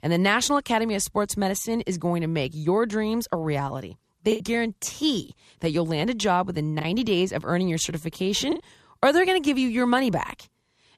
And the National Academy of Sports Medicine is going to make your dreams a reality. They guarantee that you'll land a job within 90 days of earning your certification, or they're going to give you your money back.